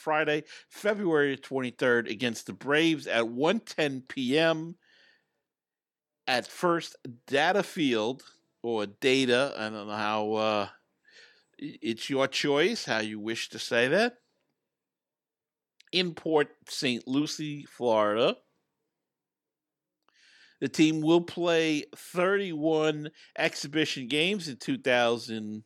february 23rd, against the braves at 1.10 p.m. at first data field or data, i don't know how uh, it's your choice how you wish to say that. import st. lucie, florida the team will play 31 exhibition games in